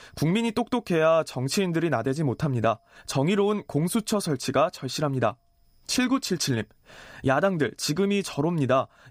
국민이 똑똑해야 정치인들이 나대지 못합니다. 정의로운 공수처 설치가 절실합니다. 7977님, 야당들 지금이 저롭니다.